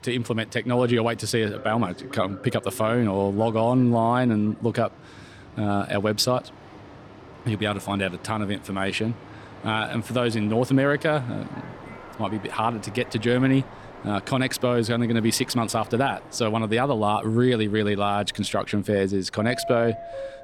to implement technology or wait to see a bellman come pick up the phone or log online and look up uh, our website. You'll be able to find out a ton of information. Uh, and for those in North America, uh, it might be a bit harder to get to Germany. Uh, ConExpo is only going to be six months after that. So one of the other lar- really really large construction fairs is ConExpo. Uh,